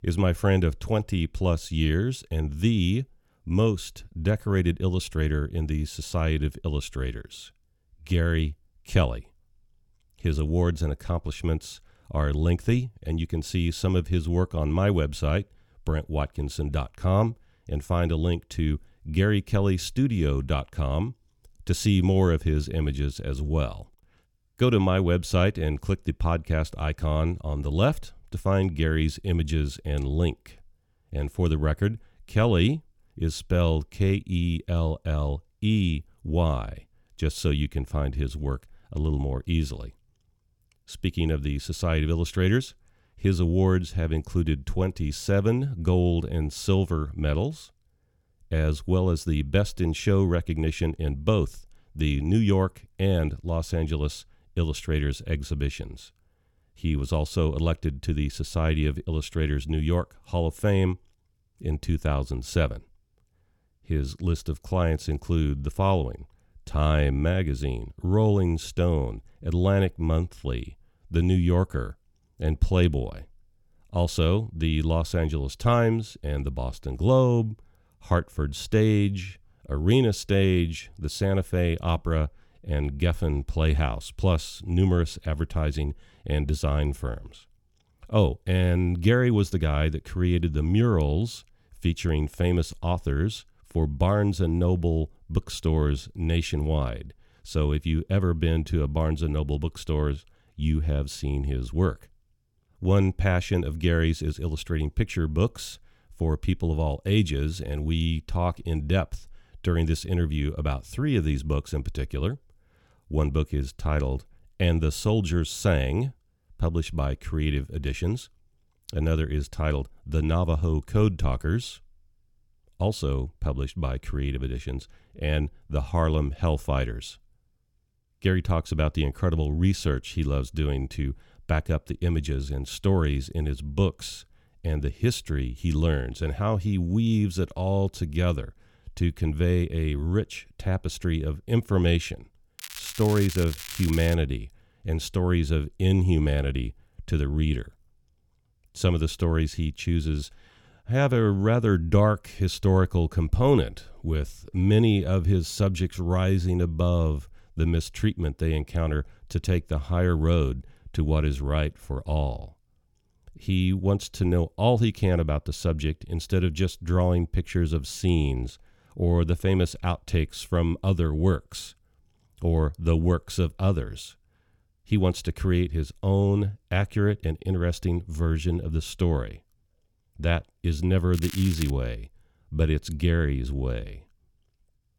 is my friend of 20 plus years and the most decorated illustrator in the Society of Illustrators, Gary Kelly. His awards and accomplishments are lengthy, and you can see some of his work on my website, BrentWatkinson.com, and find a link to GaryKellyStudio.com to see more of his images as well. Go to my website and click the podcast icon on the left to find Gary's images and link. And for the record, Kelly is spelled K E L L E Y, just so you can find his work a little more easily. Speaking of the Society of Illustrators, his awards have included 27 gold and silver medals, as well as the best in show recognition in both the New York and Los Angeles. Illustrators' exhibitions. He was also elected to the Society of Illustrators New York Hall of Fame in 2007. His list of clients include the following Time Magazine, Rolling Stone, Atlantic Monthly, The New Yorker, and Playboy. Also, The Los Angeles Times and The Boston Globe, Hartford Stage, Arena Stage, The Santa Fe Opera, and geffen playhouse plus numerous advertising and design firms oh and gary was the guy that created the murals featuring famous authors for barnes and noble bookstores nationwide so if you've ever been to a barnes and noble bookstores you have seen his work one passion of gary's is illustrating picture books for people of all ages and we talk in depth during this interview about three of these books in particular one book is titled And the Soldiers Sang, published by Creative Editions. Another is titled The Navajo Code Talkers, also published by Creative Editions, and The Harlem Hellfighters. Gary talks about the incredible research he loves doing to back up the images and stories in his books and the history he learns and how he weaves it all together to convey a rich tapestry of information. Stories of humanity and stories of inhumanity to the reader. Some of the stories he chooses have a rather dark historical component, with many of his subjects rising above the mistreatment they encounter to take the higher road to what is right for all. He wants to know all he can about the subject instead of just drawing pictures of scenes or the famous outtakes from other works or the works of others. He wants to create his own accurate and interesting version of the story. That is never the easy way, but it's Gary's way.